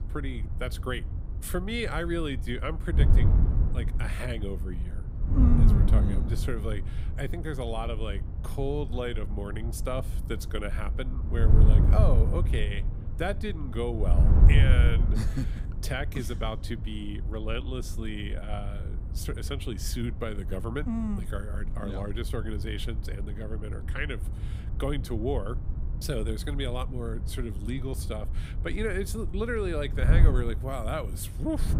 pretty that's great. For me, I really do I'm predicting like a hangover year. As we're talking, I'm just sort of like I think there's a lot of like cold light of morning stuff that's going to happen where we're like, oh, okay, that didn't go well, and tech is about to be relentlessly, uh, essentially sued by the government. Mm. Like our our our largest organizations and the government are kind of going to war so there's going to be a lot more sort of legal stuff but you know it's literally like the hangover you're like wow that was oof,